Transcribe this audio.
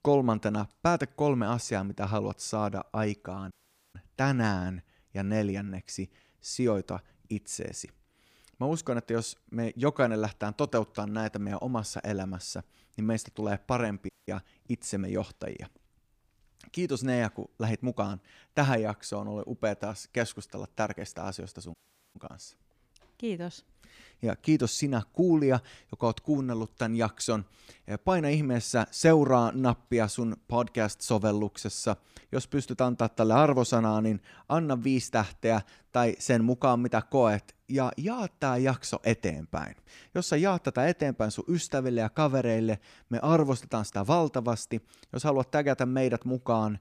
kolmantena päätä kolme asiaa, mitä haluat saada aikaan tänään ja neljänneksi sijoita itseesi. Mä uskon, että jos me jokainen lähtään toteuttamaan näitä meidän omassa elämässä, niin meistä tulee parempia itsemme johtajia. Kiitos Neja, kun lähit mukaan tähän jaksoon. Oli upea taas keskustella tärkeistä asioista sun kanssa. Kiitos. Ja kiitos sinä kuulia, joka olet kuunnellut tämän jakson. Paina ihmeessä seuraa nappia sun podcast-sovelluksessa. Jos pystyt antaa tälle arvosanaa, niin anna viisi tähteä tai sen mukaan mitä koet, ja jaa tämä jakso eteenpäin. Jos sä jaat tätä eteenpäin sun ystäville ja kavereille, me arvostetaan sitä valtavasti. Jos haluat tägätä meidät mukaan,